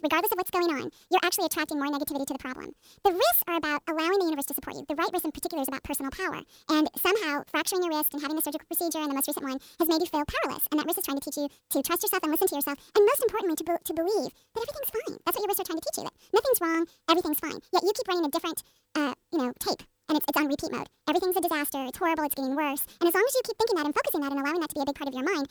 regardless of what's going on you're actually attracting more negativity to the problem the wrists are about allowing the universe to support you the right wrist in particular is about personal power and somehow fracturing your wrist and having the surgical procedure and the most recent one has made you feel powerless and that risk is trying to teach you to trust yourself and listen to yourself and most importantly to be- to believe that everything's fine that's what your wrists are trying to teach you that nothing's wrong everything's fine. Yet you keep running a different, uh, you know, tape and it's, it's on repeat mode. Everything's a disaster. It's horrible. It's getting worse. And as long as you keep thinking that and focusing that and allowing that to be a big part of your mind,